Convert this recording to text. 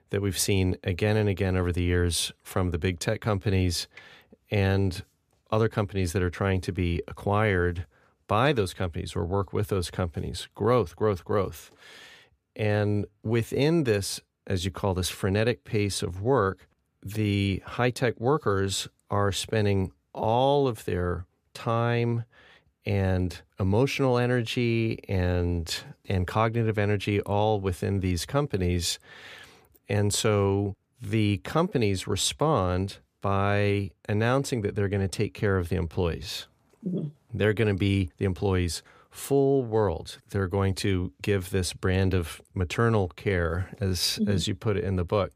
that we've seen again and again over the years from the big tech companies and other companies that are trying to be acquired by those companies or work with those companies growth growth growth and within this as you call this frenetic pace of work the high tech workers are spending all of their time and emotional energy and and cognitive energy all within these companies and so the companies respond by announcing that they're going to take care of the employees mm-hmm. they're going to be the employees full world they're going to give this brand of maternal care as mm-hmm. as you put it in the book